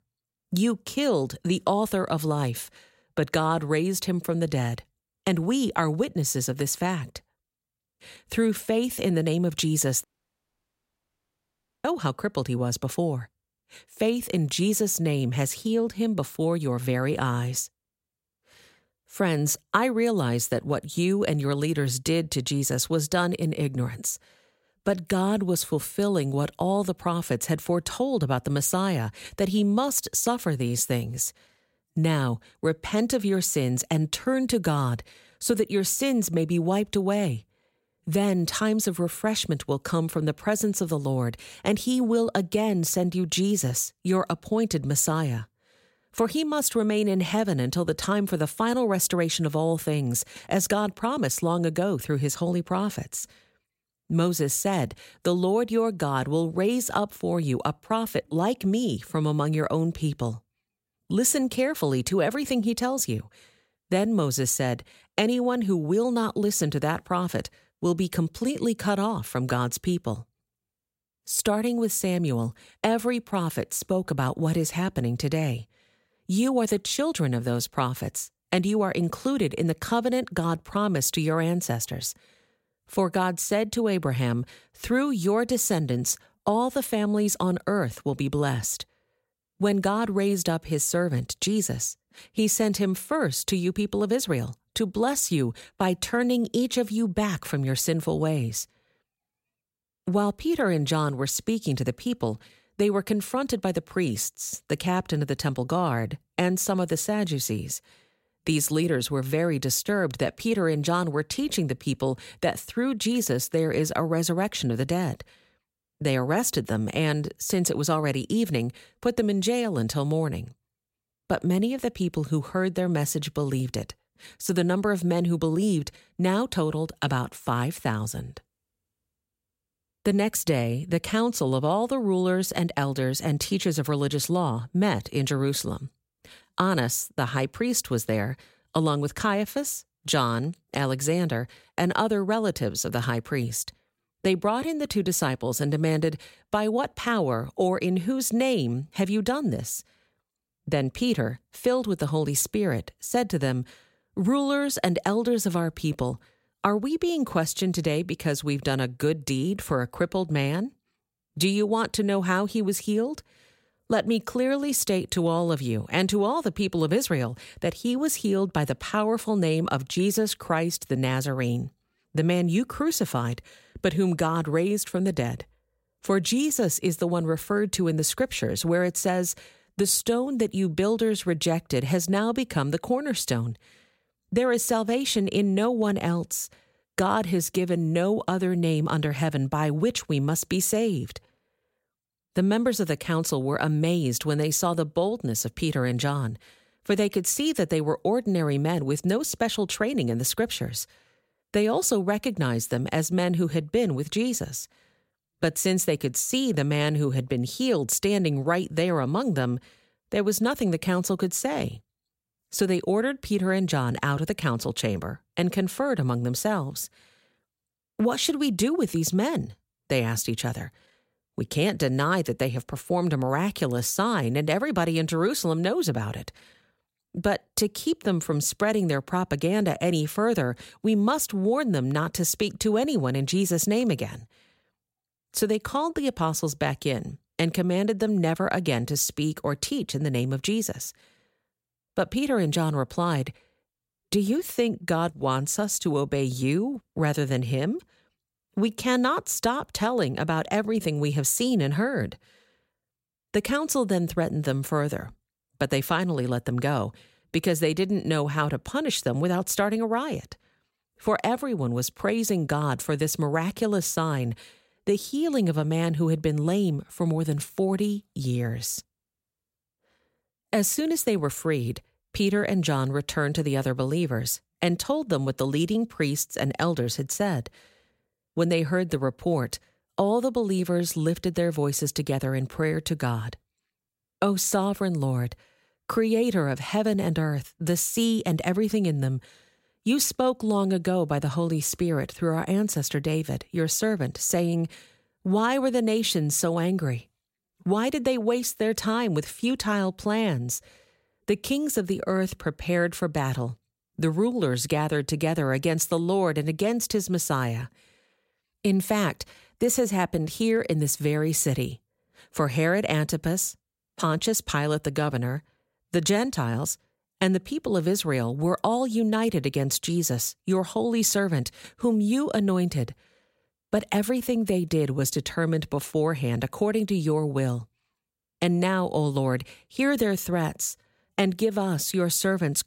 You killed the author of life, but God raised him from the dead. And we are witnesses of this fact. Through faith in the name of Jesus, know how crippled he was before. Faith in Jesus' name has healed him before your very eyes. Friends, I realize that what you and your leaders did to Jesus was done in ignorance. But God was fulfilling what all the prophets had foretold about the Messiah that he must suffer these things. Now, repent of your sins and turn to God, so that your sins may be wiped away. Then, times of refreshment will come from the presence of the Lord, and He will again send you Jesus, your appointed Messiah. For He must remain in heaven until the time for the final restoration of all things, as God promised long ago through His holy prophets. Moses said, The Lord your God will raise up for you a prophet like me from among your own people. Listen carefully to everything he tells you. Then Moses said, Anyone who will not listen to that prophet will be completely cut off from God's people. Starting with Samuel, every prophet spoke about what is happening today. You are the children of those prophets, and you are included in the covenant God promised to your ancestors. For God said to Abraham, Through your descendants, all the families on earth will be blessed. When God raised up his servant, Jesus, he sent him first to you, people of Israel, to bless you by turning each of you back from your sinful ways. While Peter and John were speaking to the people, they were confronted by the priests, the captain of the temple guard, and some of the Sadducees. These leaders were very disturbed that Peter and John were teaching the people that through Jesus there is a resurrection of the dead. They arrested them and, since it was already evening, put them in jail until morning. But many of the people who heard their message believed it, so the number of men who believed now totaled about 5,000. The next day, the council of all the rulers and elders and teachers of religious law met in Jerusalem. Annas, the high priest, was there, along with Caiaphas, John, Alexander, and other relatives of the high priest. They brought in the two disciples and demanded, By what power or in whose name have you done this? Then Peter, filled with the Holy Spirit, said to them, Rulers and elders of our people, are we being questioned today because we've done a good deed for a crippled man? Do you want to know how he was healed? Let me clearly state to all of you and to all the people of Israel that he was healed by the powerful name of Jesus Christ the Nazarene. The man you crucified, but whom God raised from the dead. For Jesus is the one referred to in the Scriptures, where it says, The stone that you builders rejected has now become the cornerstone. There is salvation in no one else. God has given no other name under heaven by which we must be saved. The members of the council were amazed when they saw the boldness of Peter and John, for they could see that they were ordinary men with no special training in the Scriptures. They also recognized them as men who had been with Jesus. But since they could see the man who had been healed standing right there among them, there was nothing the council could say. So they ordered Peter and John out of the council chamber and conferred among themselves. What should we do with these men? they asked each other. We can't deny that they have performed a miraculous sign, and everybody in Jerusalem knows about it. But to keep them from spreading their propaganda any further, we must warn them not to speak to anyone in Jesus' name again. So they called the apostles back in and commanded them never again to speak or teach in the name of Jesus. But Peter and John replied, Do you think God wants us to obey you rather than him? We cannot stop telling about everything we have seen and heard. The council then threatened them further. But they finally let them go because they didn't know how to punish them without starting a riot. For everyone was praising God for this miraculous sign, the healing of a man who had been lame for more than 40 years. As soon as they were freed, Peter and John returned to the other believers and told them what the leading priests and elders had said. When they heard the report, all the believers lifted their voices together in prayer to God O oh, sovereign Lord, Creator of heaven and earth, the sea and everything in them, you spoke long ago by the Holy Spirit through our ancestor David, your servant, saying, Why were the nations so angry? Why did they waste their time with futile plans? The kings of the earth prepared for battle, the rulers gathered together against the Lord and against his Messiah. In fact, this has happened here in this very city. For Herod Antipas, Pontius Pilate the governor, the Gentiles and the people of Israel were all united against Jesus, your holy servant, whom you anointed. But everything they did was determined beforehand according to your will. And now, O Lord, hear their threats, and give us, your servants,